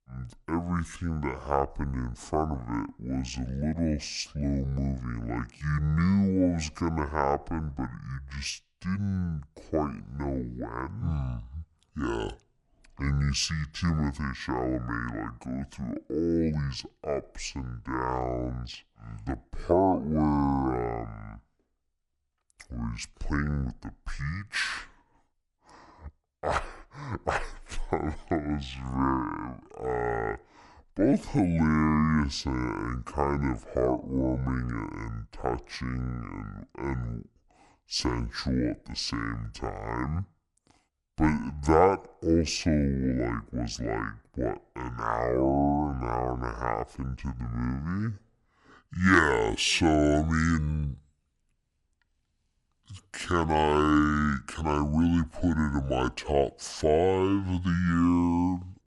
everything that happened in front of it was a little slow moving. Like you knew what was going to happen, but you just didn't quite know when. Mm, yeah. And you see Timothy Chalamet like go through all these ups and downs. The part where um, where he's playing with the peach. I, I thought that was very uh both hilarious and, and kind of heartwarming and touching and, and sensual at the same time but that also like was like what an hour an hour and a half into the movie yeah so i mean can i can i really put it in my top five of the year